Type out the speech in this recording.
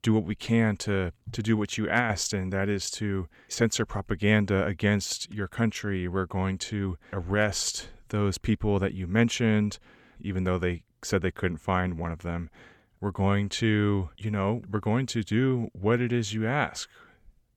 do what we can to to do what you asked and that is to censor propaganda against your country we're going to arrest those people that you mentioned even though they said they couldn't find one of them we're going to you know we're going to do what it is you ask